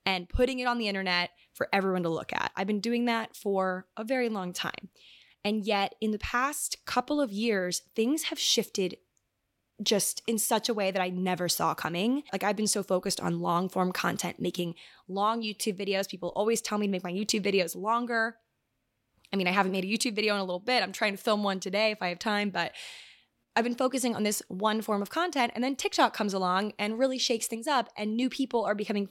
and putting it on the internet for everyone to look at i've been doing that for a very long time and yet in the past couple of years things have shifted just in such a way that I never saw coming. Like, I've been so focused on long form content, making long YouTube videos. People always tell me to make my YouTube videos longer. I mean, I haven't made a YouTube video in a little bit. I'm trying to film one today if I have time, but I've been focusing on this one form of content. And then TikTok comes along and really shakes things up, and new people are becoming